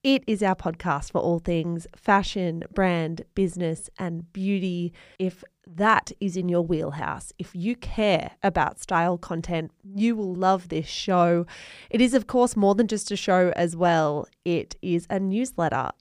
It is our podcast for all things fashion, brand, business, and beauty. If That is in your wheelhouse. If you care about style content, you will love this show. It is, of course, more than just a show, as well. It is a newsletter,